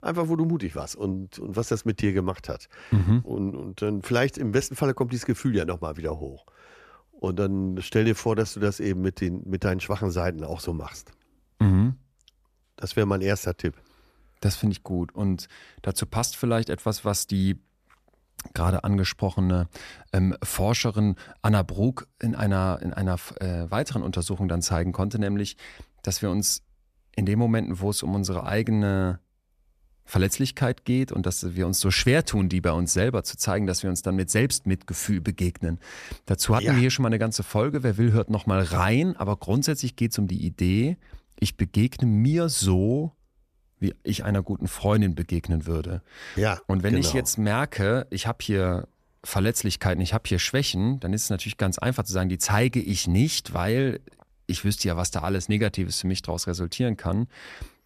einfach, wo du mutig warst und, und was das mit dir gemacht hat. Mhm. Und, und dann vielleicht im besten Falle kommt dieses Gefühl ja nochmal wieder hoch. Und dann stell dir vor, dass du das eben mit den, mit deinen schwachen Seiten auch so machst. Mhm. Das wäre mein erster Tipp. Das finde ich gut. Und dazu passt vielleicht etwas, was die gerade angesprochene ähm, Forscherin Anna Brug in einer, in einer äh, weiteren Untersuchung dann zeigen konnte, nämlich, dass wir uns in den Momenten, wo es um unsere eigene Verletzlichkeit geht und dass wir uns so schwer tun, die bei uns selber zu zeigen, dass wir uns dann mit Selbstmitgefühl begegnen. Dazu hatten ja. wir hier schon mal eine ganze Folge, wer will, hört nochmal rein, aber grundsätzlich geht es um die Idee, ich begegne mir so, wie ich einer guten Freundin begegnen würde. Ja, und wenn genau. ich jetzt merke, ich habe hier Verletzlichkeiten, ich habe hier Schwächen, dann ist es natürlich ganz einfach zu sagen, die zeige ich nicht, weil ich wüsste ja, was da alles Negatives für mich daraus resultieren kann.